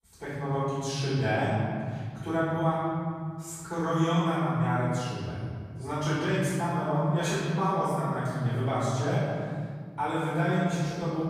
w technologii 3D, która była skrojona na miarę 3D. To znaczy James Cameron, ja się mało znam na kinie, wybaczcie, ale wydaje mi się, że to był